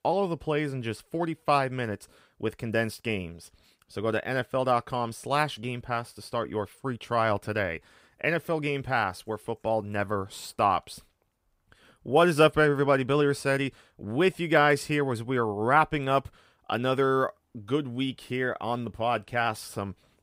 all of the plays in just 45 minutes with condensed games so go to nfl.com slash game pass to start your free trial today nfl game pass where football never stops what is up everybody billy rossetti with you guys here as we are wrapping up another good week here on the podcast some